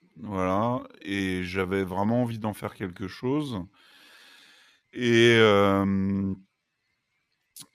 Voilà. Et j'avais vraiment envie d'en faire quelque chose. Et,